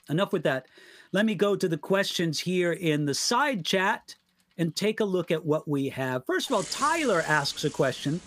enough with that. Let me go to the questions here in the side chat and take a look at what we have. First of all, Tyler asks a question